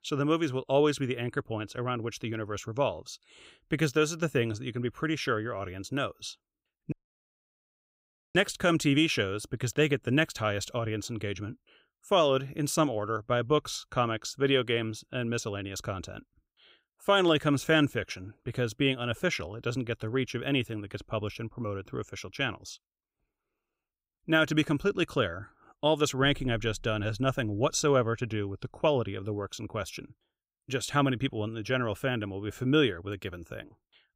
so the movies will always be the anchor points around which the universe revolves, because those are the things that you can be pretty sure your audience knows. Next come TV shows, because they get the next highest audience engagement, followed, in some order, by books, comics, video games, and miscellaneous content. Finally comes fan fiction, because being unofficial, it doesn't get the reach of anything that gets published and promoted through official channels. Now, to be completely clear, all this ranking I've just done has nothing whatsoever to do with the quality of the works in question, just how many people in the general fandom will be familiar with a given thing.